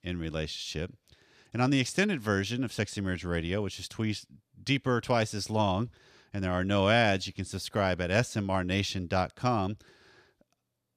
in relationship. And on the extended version of Sexy Marriage Radio, which is twee- deeper twice as long, and there are no ads, you can subscribe at smrnation.com,